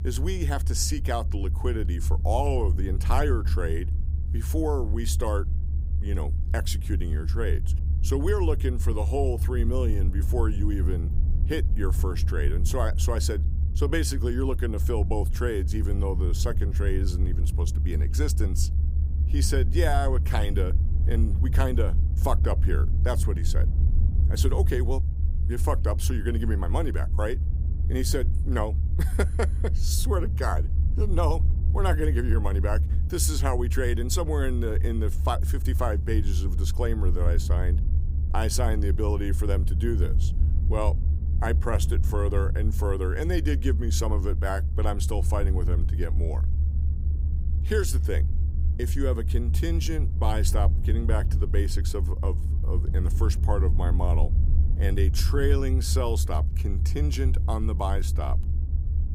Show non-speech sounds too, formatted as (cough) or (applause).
is we have to seek out the liquidity for all of the entire trade before we start, you know, executing your trades. So we're looking for the whole 3 million before you even hit your first trade. And so I, so I said, so basically you're looking to fill both trades, even though the second trade isn't even supposed to be in existence. He said, yeah, I would kind of and we kind of fucked up here. That's what he said. I said, okay, well, you fucked up, so you're going to give me my money back, right? And he said, no. (laughs) I swear to God, said, no, we're not going to give you your money back. This is how we trade. And somewhere in the, in the fi- 55 pages of disclaimer that I signed, I signed the ability for them to do this. Well, I pressed it further and further, and they did give me some of it back, but I'm still fighting with them to get more. Here's the thing. If you have a contingent buy stop, getting back to the basics of, of, of in the first part of my model, and a trailing sell stop contingent on the buy stop,